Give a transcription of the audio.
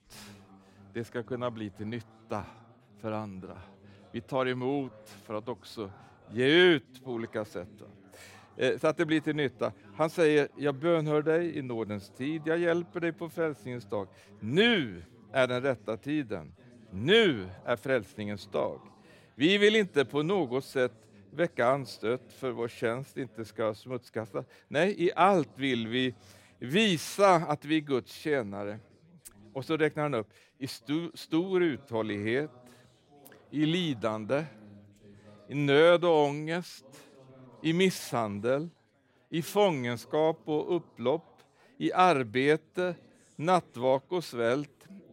det ska kunna bli till nytta för andra. Vi tar emot för att också ge ut på olika sätt. Va? så att det blir till nytta. Han säger, jag bönhör dig i nådens tid, jag hjälper dig på frälsningens dag. Nu är den rätta tiden. Nu är frälsningens dag. Vi vill inte på något sätt väcka anstöt för vår tjänst inte ska smutskassa. Nej, i allt vill vi visa att vi är Guds tjänare. Och så räknar han upp, i stor uthållighet, i lidande, i nöd och ångest, i misshandel, i fångenskap och upplopp, i arbete, nattvak och svält,